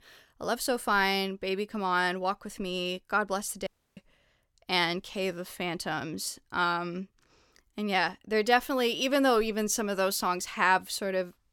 i love so fine, baby come on walk with me, God bless the day, and Cave of Phantoms. Um, and yeah, they're definitely even though even some of those songs have sort of